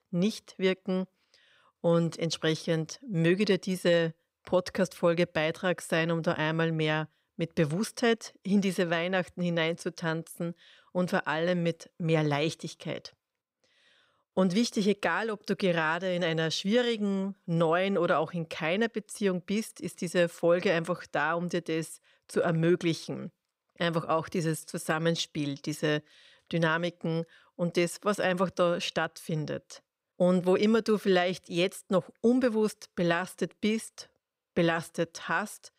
nicht wirken und entsprechend möge dir diese... Podcast-Folge-Beitrag sein, um da einmal mehr mit Bewusstheit in diese Weihnachten hineinzutanzen und vor allem mit mehr Leichtigkeit. Und wichtig, egal ob du gerade in einer schwierigen, neuen oder auch in keiner Beziehung bist, ist diese Folge einfach da, um dir das zu ermöglichen. Einfach auch dieses Zusammenspiel, diese Dynamiken und das, was einfach da stattfindet. Und wo immer du vielleicht jetzt noch unbewusst belastet bist, belastet hast,